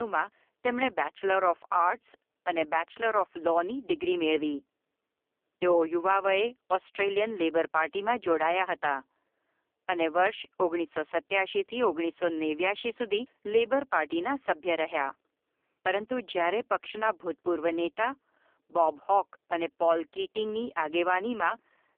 તેમણે bachelor of arts અને bachelor of Loney degree મેળવી તેઓ યુવા વયે ઓસ્ટ્રેલિયન લેબર પાર્ટીમાં જોડાયા હતા અને વર્ષ ઓગણીસો સત્યાશીથી ઓગણીસો નેવ્યાશી સુધી લેબર પાર્ટીના સભ્ય રહ્યા પરંતુ જ્યારે પક્ષના ભૂતપૂર્વ નેતા બોબ હોક અને પોલ કીટીંગની આગેવાનીમાં